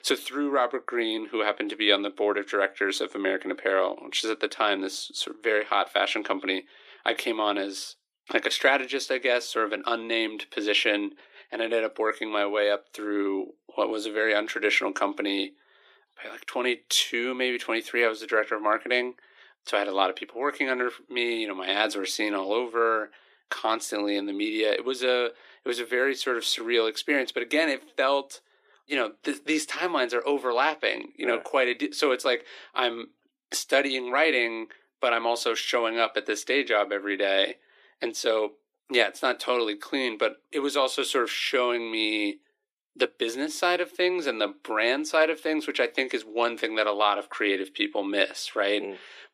So through Robert Green, who happened to be on the board of directors of American Apparel, which is at the time this sort of very hot fashion company, I came on as like a strategist, I guess, sort of an unnamed position, and I ended up working my way up through what was a very untraditional company. By like 22, maybe 23, I was the director of marketing. So I had a lot of people working under me. You know, my ads were seen all over. Constantly in the media it was a it was a very sort of surreal experience, but again, it felt you know th- these timelines are overlapping you know yeah. quite a di- so it 's like i'm studying writing, but i'm also showing up at this day job every day, and so yeah it 's not totally clean, but it was also sort of showing me the business side of things and the brand side of things, which I think is one thing that a lot of creative people miss. Right. Mm.